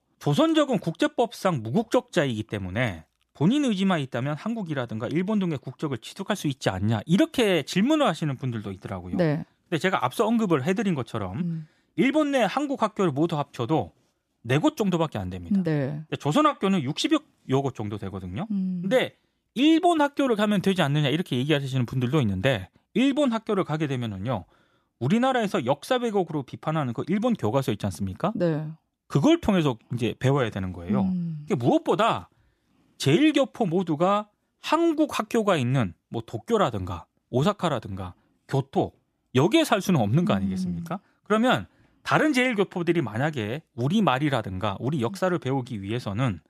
조선적은 국제법상 무국적자이기 때문에 본인 의지만 있다면 한국이라든가 일본 등의 국적을 취득할 수 있지 않냐. 이렇게 질문을 하시는 분들도 있더라고요. 네. 근 제가 앞서 언급을 해 드린 것처럼 음. 일본 내 한국 학교를 모두 합쳐도 네곳 정도밖에 안 됩니다 네. 조선학교는 (60여) 곳 정도 되거든요 음. 근데 일본 학교를 가면 되지 않느냐 이렇게 얘기하시는 분들도 있는데 일본 학교를 가게 되면은요 우리나라에서 역사 배곡으로 비판하는 그 일본 교과서 있지 않습니까 네. 그걸 통해서 이제 배워야 되는 거예요 음. 무엇보다 제일 교포 모두가 한국 학교가 있는 뭐~ 도쿄라든가 오사카라든가 교토 여기에 살 수는 없는 거 아니겠습니까? 음. 그러면 다른 제일교포들이 만약에 우리 말이라든가 우리 역사를 음. 배우기 위해서는